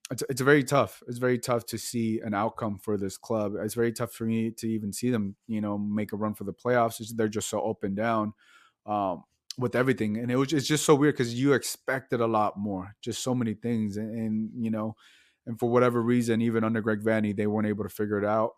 it's, it's very tough. It's very tough to see an outcome for this club. It's very tough for me to even see them, you know, make a run for the playoffs. They're just so open down. Um, with everything and it was it's just so weird cuz you expected a lot more just so many things and, and you know and for whatever reason even under Greg Vanny they weren't able to figure it out